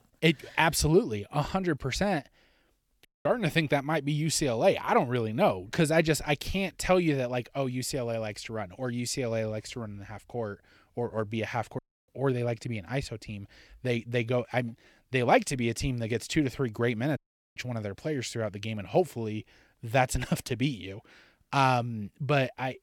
It absolutely 100% starting to think that might be ucla i don't really know because i just i can't tell you that like oh ucla likes to run or ucla likes to run in the half court or or be a half court or they like to be an iso team they they go i'm they like to be a team that gets two to three great minutes each one of their players throughout the game and hopefully that's enough to beat you um but i